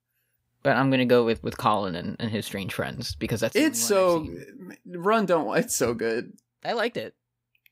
but I'm gonna go with with Colin and his strange friends because that's, it's so, Run Don't, it's so good. I liked it